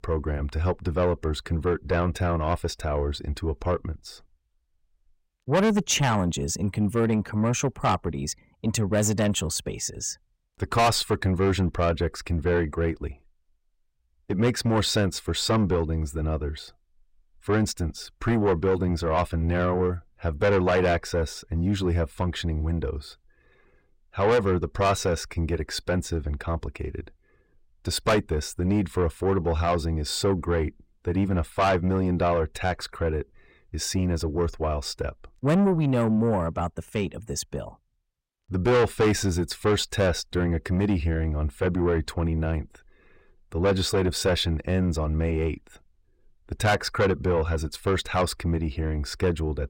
program to help developers convert downtown office towers into apartments. What are the challenges in converting commercial properties into residential spaces? The costs for conversion projects can vary greatly. It makes more sense for some buildings than others. For instance, pre war buildings are often narrower, have better light access, and usually have functioning windows. However, the process can get expensive and complicated. Despite this, the need for affordable housing is so great that even a $5 million tax credit. Is seen as a worthwhile step. When will we know more about the fate of this bill? The bill faces its first test during a committee hearing on February 29th. The legislative session ends on May 8th. The tax credit bill has its first House committee hearing scheduled